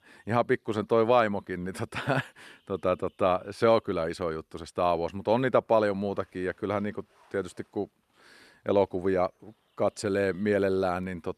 ihan pikkusen toi vaimokin, niin tota, tota, tota, se on kyllä iso juttu se Star mutta on niitä paljon muutakin ja kyllähän niin kun tietysti kun elokuvia katselee mielellään, niin,